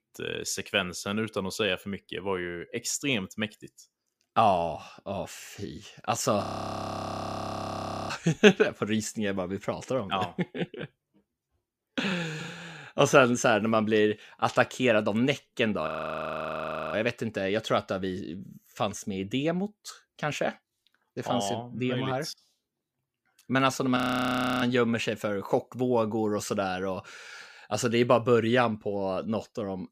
utan att säga för mycket, var ju extremt mäktigt. Ja, ah, oh, fy. Alltså, det på är bara vi pratar om ja. det. Och sen så här när man blir attackerad av Näcken då, jag vet inte, jag tror att vi fanns med i demot kanske. Det fanns ah, en demo det ju här. Lite... Men alltså när man gömmer sig för chockvågor och sådär. Alltså det är bara början på något av de